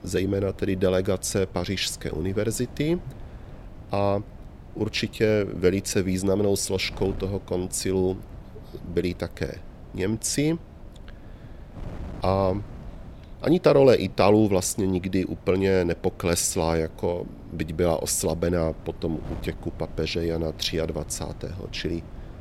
zejména tedy delegace Pařížské univerzity. A Určitě velice významnou složkou toho koncilu byli také Němci. A ani ta role Italů vlastně nikdy úplně nepoklesla, jako byť byla oslabena po tom útěku papeže Jana 23. Čili